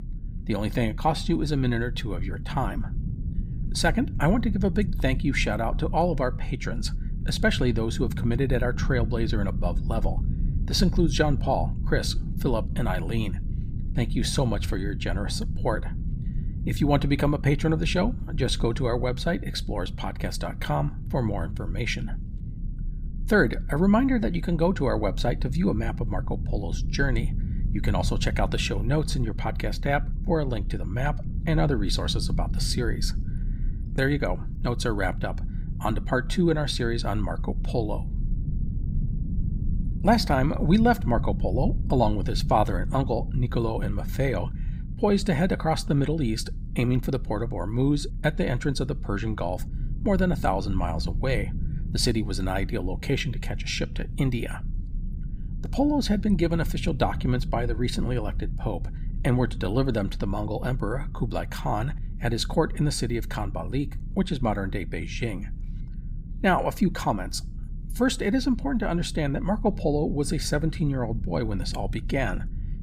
the only thing it costs you is a minute or two of your time second i want to give a big thank you shout out to all of our patrons especially those who have committed at our trailblazer and above level this includes john paul chris philip and eileen thank you so much for your generous support if you want to become a patron of the show, just go to our website, explorerspodcast.com, for more information. Third, a reminder that you can go to our website to view a map of Marco Polo's journey. You can also check out the show notes in your podcast app for a link to the map and other resources about the series. There you go, notes are wrapped up. On to part two in our series on Marco Polo. Last time, we left Marco Polo, along with his father and uncle, Niccolo and Maffeo, Poised to head across the Middle East, aiming for the port of Ormuz at the entrance of the Persian Gulf, more than a thousand miles away, the city was an ideal location to catch a ship to India. The Polos had been given official documents by the recently elected Pope and were to deliver them to the Mongol Emperor Kublai Khan at his court in the city of Khanbalik, which is modern-day Beijing. Now, a few comments. First, it is important to understand that Marco Polo was a 17-year-old boy when this all began.